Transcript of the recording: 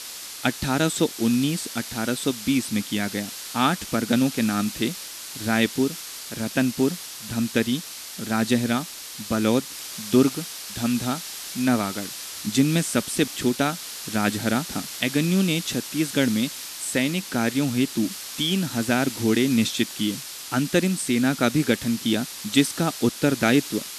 1820 में किया गया आठ परगनों के नाम थे रायपुर रतनपुर धमतरी राजहरा बलौद दुर्ग धमधा नवागढ़ जिनमें सबसे छोटा राजहरा था। एगन्यू ने छत्तीसगढ़ में सैनिक कार्यों हेतु तीन हजार घोड़े निश्चित किए अंतरिम सेना का भी गठन किया जिसका उत्तरदायित्व